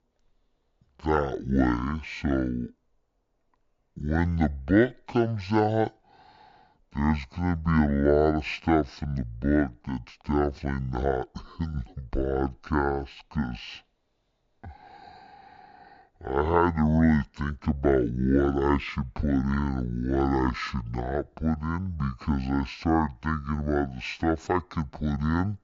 that way. So when the book comes out, there's going to be a lot of stuff in the book that's definitely not in the podcast because I had to really think about what I should put in and what I should not put in because I started thinking about the stuff I could put in